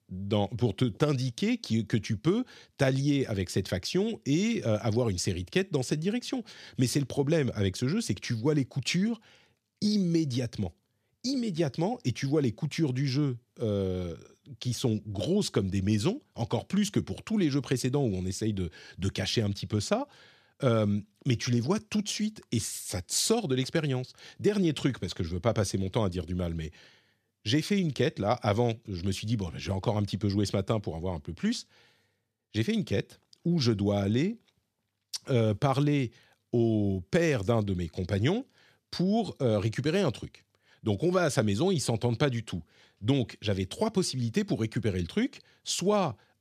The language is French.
dans, pour te t'indiquer que, que tu peux t'allier avec cette faction et euh, avoir une série de quêtes dans cette direction. Mais c'est le problème avec ce jeu, c'est que tu vois les coutures immédiatement immédiatement, et tu vois les coutures du jeu euh, qui sont grosses comme des maisons, encore plus que pour tous les jeux précédents où on essaye de, de cacher un petit peu ça, euh, mais tu les vois tout de suite, et ça te sort de l'expérience. Dernier truc, parce que je veux pas passer mon temps à dire du mal, mais j'ai fait une quête, là, avant, je me suis dit, bon, bah, j'ai encore un petit peu joué ce matin pour en voir un peu plus, j'ai fait une quête où je dois aller euh, parler au père d'un de mes compagnons pour euh, récupérer un truc. Donc on va à sa maison, ils s'entendent pas du tout. Donc j'avais trois possibilités pour récupérer le truc soit